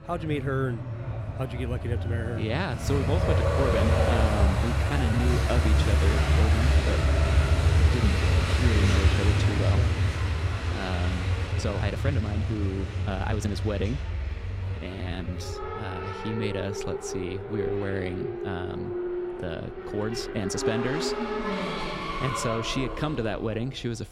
how'd you meet her and how'd you get lucky enough to marry her yeah so we both went to corbin um we kind of knew of each other at corbin but didn't Really know each other too well. Yeah. Um, so I had a friend of mine who uh, I was in his wedding, and uh, he made us. Let's see, we were wearing um, the cords and suspenders, and so she had come to that wedding. She was a